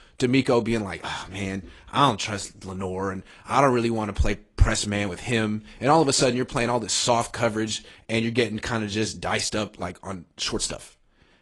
D'Amico being like, oh, man, I don't trust Lenore and I don't really want to play press man with him. And all of a sudden, you're playing all this soft coverage and you're getting kind of just diced up like on short stuff.